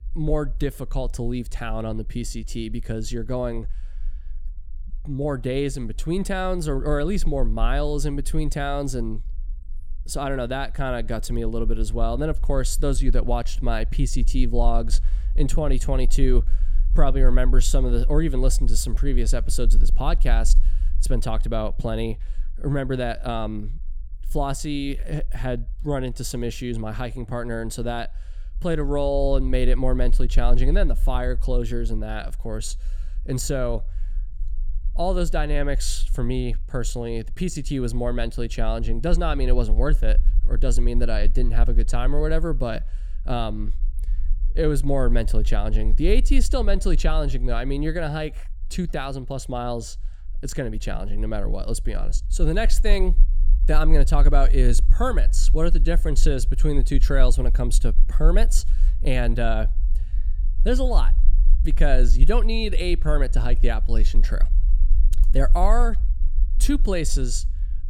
More difficult to leave town on the PCT because you're going more days in between towns or, or at least more miles in between towns. And so I don't know, that kind of got to me a little bit as well. And then, of course, those of you that watched my PCT vlogs in 2022 probably remember some of the, or even listened to some previous episodes of this podcast. It's been talked about plenty. Remember that um, Flossie had run into some issues, my hiking partner. And so that played a role and made it more mentally challenging and then the fire closures and that of course and so all those dynamics for me personally the PCT was more mentally challenging does not mean it wasn't worth it or doesn't mean that I didn't have a good time or whatever but um it was more mentally challenging the AT is still mentally challenging though i mean you're going to hike 2000 plus miles it's going to be challenging no matter what let's be honest so the next thing that I'm gonna talk about is permits. What are the differences between the two trails when it comes to permits? And uh, there's a lot because you don't need a permit to hike the Appalachian Trail. There are two places